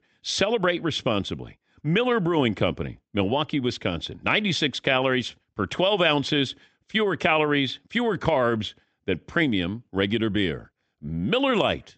celebrate responsibly miller brewing company milwaukee wisconsin 96 calories for 12 ounces, fewer calories, fewer carbs than premium regular beer. Miller Lite.